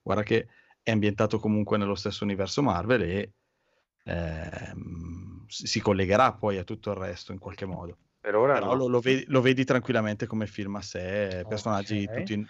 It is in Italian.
guarda che è ambientato comunque nello stesso universo Marvel e eh, si collegherà poi a tutto il resto in qualche modo. Per ora Però allora... lo, lo, vedi, lo vedi tranquillamente come firma a sé. Personaggi okay. tutti. In...